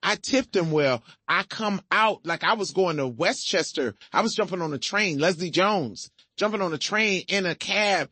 i tipped them well i come out like i was going to westchester i was jumping on a train leslie jones jumping on a train in a cab